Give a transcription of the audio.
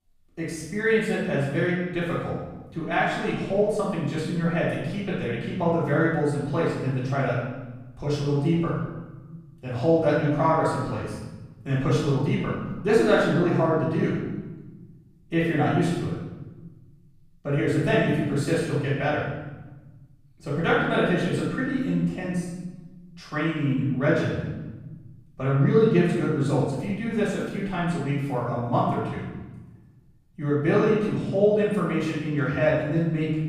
experience it as very difficult to actually hold something just in your head, to keep it there, to keep all the variables in place, and then to try to push a little deeper, then hold that new progress in place, and then push a little deeper. This is actually really hard to do if you're not used to it. But here's the thing, if you persist you'll get better. So productive meditation, it's a pretty intense training regimen, but it really gives good results. If you do this a few times a week for a month or two, your ability to hold information in your head and then make